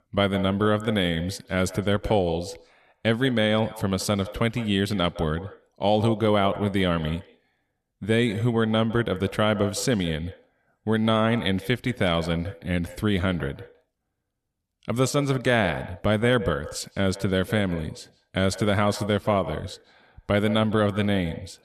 by the number of the names, as to their poles, every male from a son of twenty years and upward, all who go out with the army, they who were numbered of the tribe of Simeon, were nine and fifty thousand and three hundred. Of the sons of Gad, by their births, as to their families, as to the house of their fathers, by the number of the names,